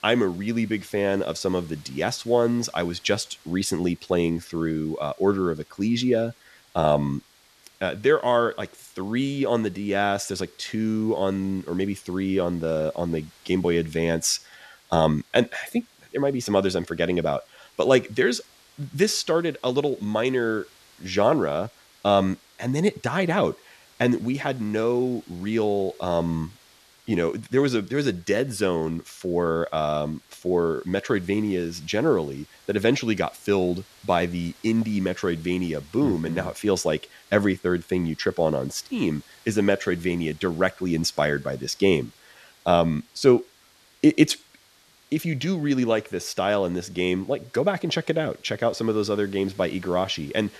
i'm a really big fan of some of the ds ones i was just recently playing through uh order of ecclesia um uh there are like three on the ds there's like two on or maybe three on the on the game boy advance um and i think there might be some others i'm forgetting about but like there's this started a little minor genre um and then it died out and we had no real um you know there was a there was a dead zone for um, for metroidvanias generally that eventually got filled by the indie metroidvania boom mm-hmm. and now it feels like every third thing you trip on on steam is a metroidvania directly inspired by this game um, so it, it's if you do really like this style in this game, like go back and check it out. Check out some of those other games by Igarashi, and